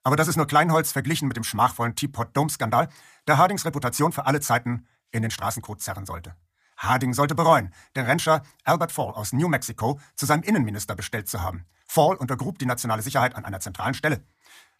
Aber das ist nur Kleinholz verglichen mit dem schmachvollen teapot dome skandal der Hardings Reputation für alle Zeiten in den Straßencode zerren sollte. Harding sollte bereuen, den Rancher Albert Fall aus New Mexico zu seinem Innenminister bestellt zu haben. Fall untergrub die nationale Sicherheit an einer zentralen Stelle.